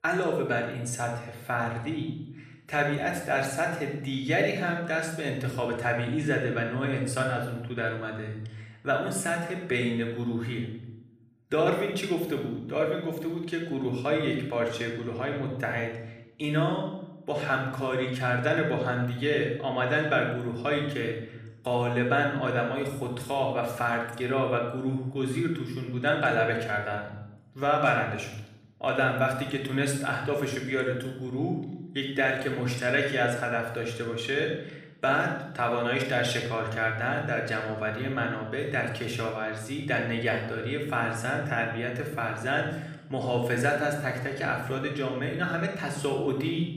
علاوه بر این سطح فردی طبیعت در سطح دیگری هم دست به انتخاب طبیعی زده و نوع انسان از اون تو در اومده و اون سطح بین گروهیه داروین چی گفته بود؟ داروین گفته بود که گروه های یک پارچه گروه های متحد اینا با همکاری کردن با همدیگه آمدن بر گروههایی که غالبا آدمای خودخواه و فردگرا و گروه گذیر توشون بودن غلبه کردن و برنده شدن. آدم وقتی که تونست اهدافش بیاره تو گروه یک درک مشترکی از هدف داشته باشه بعد تواناییش در شکار کردن در جمعآوری منابع در کشاورزی در نگهداری فرزند تربیت فرزند محافظت از تک تک افراد جامعه اینا همه تصاعدی